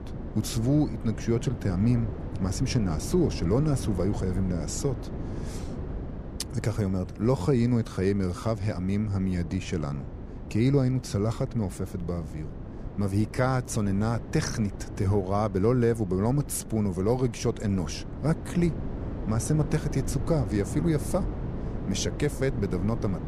הוסבו התנגשויות של טעמים, מעשים שנעשו או שלא נעשו והיו חייבים להעשות. וככה היא אומרת, לא חיינו את חיי מרחב העמים המיידי שלנו, כאילו היינו צלחת מעופפת באוויר, מבהיקה, צוננה, טכנית, טהורה, בלא לב ובלא מצפון ובלא רגשות אנוש, רק כלי. מעשה מתכת יצוקה, והיא אפילו יפה, משקפת בדבנות